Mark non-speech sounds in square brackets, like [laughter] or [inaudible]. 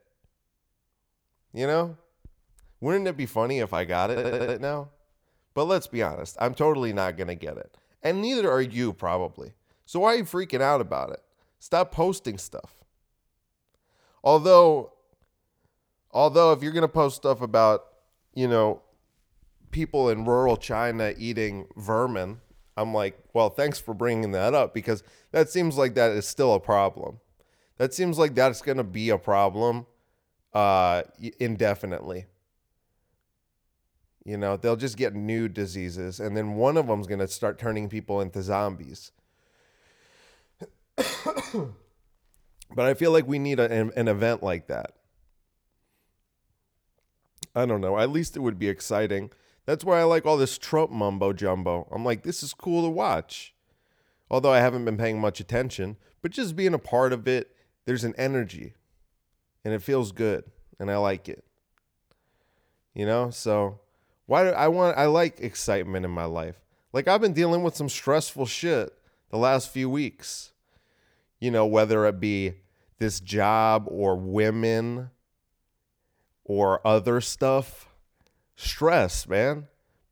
You know? Wouldn't it be funny if I got it now? But let's be honest, I'm totally not going to get it. And neither are you probably. So why are you freaking out about it? stop posting stuff. Although although if you're going to post stuff about, you know, people in rural China eating vermin, I'm like, well, thanks for bringing that up because that seems like that is still a problem. That seems like that's going to be a problem uh indefinitely. You know, they'll just get new diseases and then one of them's going to start turning people into zombies. [clears throat] but I feel like we need a, an, an event like that. I don't know. At least it would be exciting. That's why I like all this Trump mumbo jumbo. I'm like, this is cool to watch. Although I haven't been paying much attention, but just being a part of it, there's an energy, and it feels good, and I like it. You know. So why do I want? I like excitement in my life. Like I've been dealing with some stressful shit the last few weeks you know whether it be this job or women or other stuff stress man